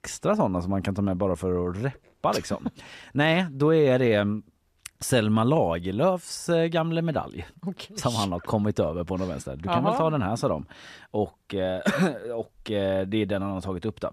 sådana som man kan ta med bara för att räppa? Liksom? Nej, då är det Selma Lagerlöfs gamla medalj okay. som han har kommit över på någon vänster. Du kan Aha. väl ta den här sa de. Och, och det är den han har tagit upp. Då.